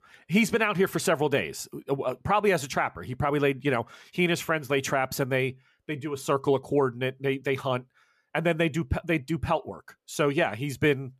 he's been out here for several days. Probably as a trapper, he probably laid. You know, he and his friends lay traps and they they do a circle, a coordinate. They they hunt and then they do they do pelt work. So yeah, he's been.